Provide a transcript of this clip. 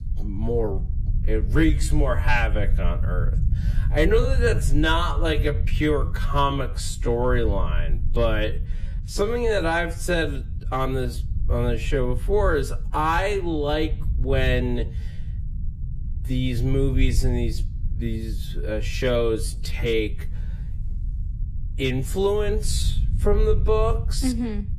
more it wreaks more havoc on earth i know that that's not like a pure comic storyline but something that i've said on this on the show before is i like when these movies and these these uh, shows take influence from the books